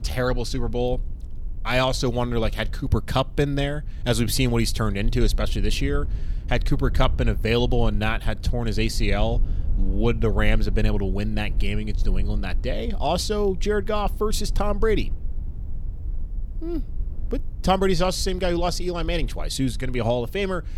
terrible Super Bowl. I also wonder, like, had Cooper Cup been there? As we've seen what he's turned into, especially this year had cooper cup been available and not had torn his acl would the rams have been able to win that game against new england that day also jared goff versus tom brady hmm. but tom brady's also the same guy who lost to eli manning twice who's going to be a hall of famer